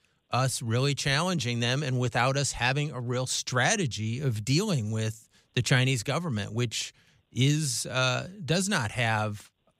us really challenging them and without us having a real strategy of dealing with the Chinese government, which is uh, does not have